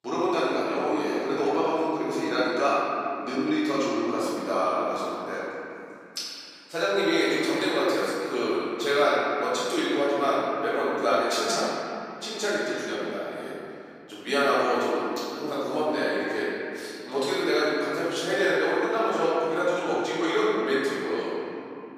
물어본다니까요. 예, 그래도 오빠 방송들 으에서 일하니까 능률이 더 좋은 것 같습니다라고 하셨는데. 사장님이 좀 잘못된 것 같아요. 그 제가 뭐 책도 읽고 하지만 매번 그 안에 칭찬, 칭찬이 진짜 중요합니다. 예, 좀 미안하고 좀 항상 고맙네 이렇게 응. 어떻게든 내가 좀 감사 표시를 해야 되는데 오늘 끝난 거저 고기라도 좀 먹지 뭐 이런 멘트